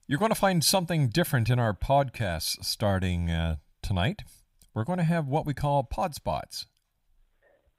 You're going to find something different in our podcasts starting uh, tonight. We're going to have what we call Pod Spots.